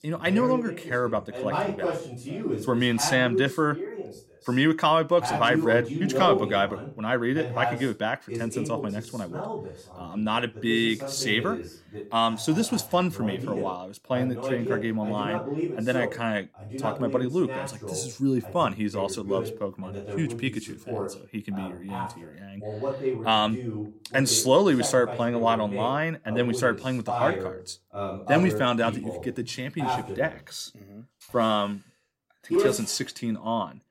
you know, I no longer care about the collecting value. Right. So where me and Sam differ, for me with comic books, if I've read huge comic book guy, but when I read it, if I could give it back for ten cents off my next one, I would. Uh, I'm not a big saver. Um, so this was fun for me for a while. I was playing the trading card game online, and then I kind of talked to my buddy Luke. I was like, "This is really fun." He also loves Pokemon. Huge Pikachu fan. So he can be your ying to your yang. Um and slowly we started playing a lot online and then we started playing with the hard cards. Then we found out that you could get the championship decks mm-hmm. from I think 2016 on.